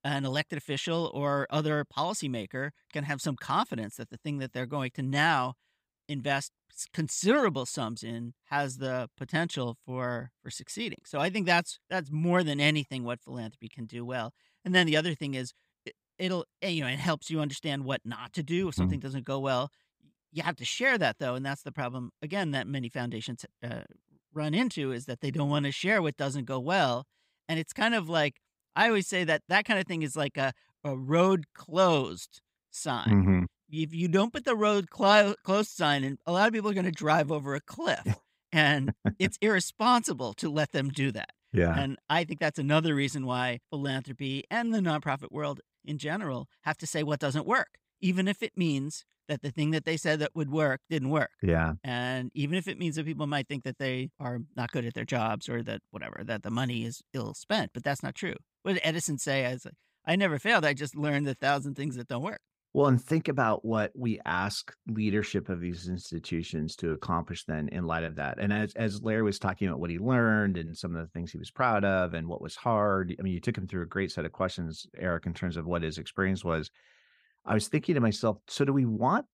an elected official or other policymaker can have some confidence that the thing that they're going to now invest considerable sums in has the potential for for succeeding. So I think that's that's more than anything what philanthropy can do well and then the other thing is, it will you know, it helps you understand what not to do if something mm-hmm. doesn't go well. You have to share that, though. And that's the problem, again, that many foundations uh, run into is that they don't want to share what doesn't go well. And it's kind of like I always say that that kind of thing is like a, a road closed sign. Mm-hmm. If you don't put the road clo- closed sign in, a lot of people are going to drive over a cliff and it's irresponsible to let them do that. Yeah. And I think that's another reason why philanthropy and the nonprofit world in general have to say what doesn't work, even if it means that the thing that they said that would work didn't work. Yeah. And even if it means that people might think that they are not good at their jobs or that whatever, that the money is ill spent. But that's not true. What did Edison say? Is, I never failed. I just learned a thousand things that don't work. Well, and think about what we ask leadership of these institutions to accomplish then in light of that. And as as Larry was talking about what he learned and some of the things he was proud of and what was hard. I mean, you took him through a great set of questions, Eric, in terms of what his experience was. I was thinking to myself, so do we want